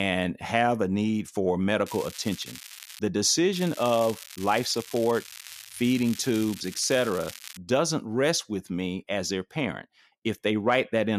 have a need for medical attention, the decision of life support, feeding tubes, et cetera, doesn't rest with me as their parent. If they write that